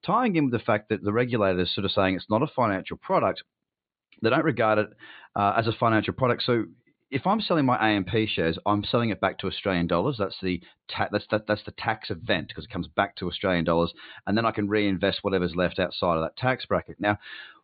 tying in with the fact that the regulator is sort of saying it's not a financial product, they don't regard it uh, as a financial product. So, if I'm selling my AMP shares, I'm selling it back to Australian dollars, that's the, ta- that's the, that's the tax event because it comes back to Australian dollars and then I can reinvest whatever's left outside of that tax bracket. Now,